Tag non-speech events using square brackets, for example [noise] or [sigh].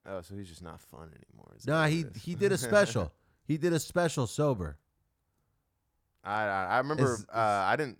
Oh, so he's just not fun anymore. No, nah, like he this? he did a special. [laughs] he did a special sober. I I remember uh, I didn't